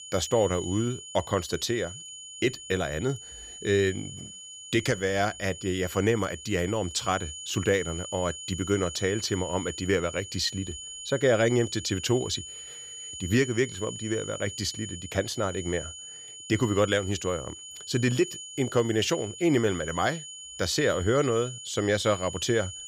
der står derude og konstaterer, et eller andet. Det kan være, at jeg fornemmer, at de er enormt trætte, soldaterne, og at de begynder at tale til mig om, at de er ved at være rigtig slidte. Så kan jeg ringe hjem til TV2 og sige, de virker virkelig som om, de er ved at være rigtig slidte, de kan snart ikke mere. Det kunne vi godt lave en historie om. Så det er lidt en kombination, en imellem er det mig, der ser og hører noget, som jeg så rapporterer